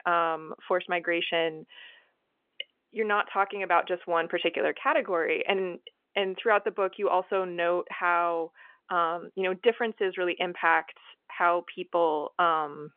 um, forced migration you're not talking about just one particular category and and throughout the book you also note how um, you know, differences really impact how people um,